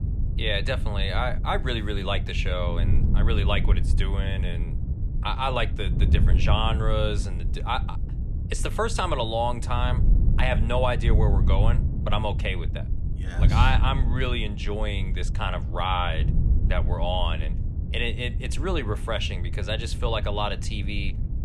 yeah definitely i, I really really like the show and i really like what it's doing and i, I like the the different genres and the I, I, it's the first time in a long time i have no idea where we're going but i'm okay with that yeah like I, i'm really enjoying this kind of ride that we're on and and it, it, it's really refreshing because i just feel like a lot of tv